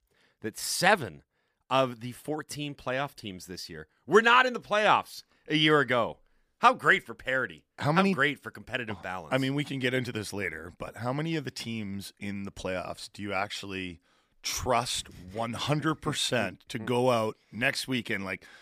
that seven of the 14 playoff teams this year were not in the playoffs a year ago? How great for parity! How, how great for competitive balance. I mean, we can get into this later, but how many of the teams in the playoffs do you actually trust 100% to go out next weekend? Like,